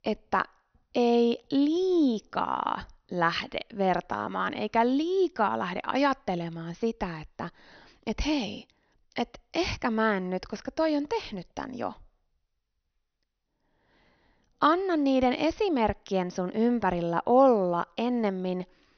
ei liikaa lähde vertaamaan eikä liikaa lähde ajattelemaan sitä, että et hei, että ehkä mä en nyt, koska toi on tehnyt tämän jo. Anna niiden esimerkkien sun ympärillä olla ennemmin